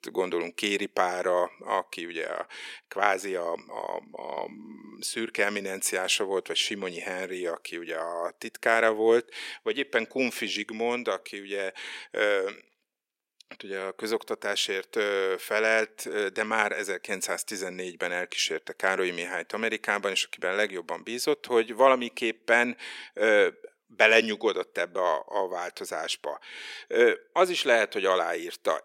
gondolunk Kéripára, aki ugye a kvázi a, a, a szürke eminenciása volt, vagy Simonyi Henry, aki ugye a titkára volt, vagy éppen Kumfi Zsigmond, aki ugye Ugye a közoktatásért felelt, de már 1914-ben elkísérte Károly Mihályt Amerikában, és akiben legjobban bízott, hogy valamiképpen belenyugodott ebbe a, a változásba. Az is lehet, hogy aláírta.